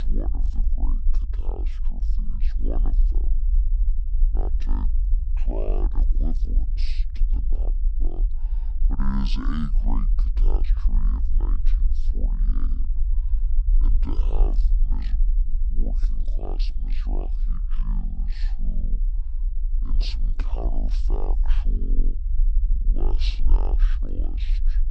one of the great catastrophes one of them not to draw an equivalence to the nakba but it is a great catastrophe of 1948 and to have Miz- working class mizrahi jews who in some counterfactual less nationalist